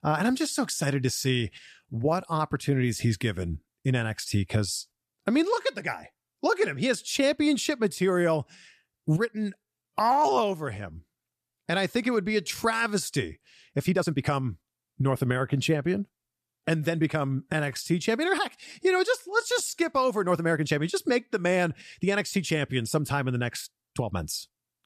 Uh, and I'm just so excited to see what opportunities he's given. In NXT, because I mean, look at the guy. Look at him. He has championship material written all over him. And I think it would be a travesty if he doesn't become North American champion and then become NXT champion. Or heck, you know, just let's just skip over North American champion. Just make the man the NXT champion sometime in the next 12 months.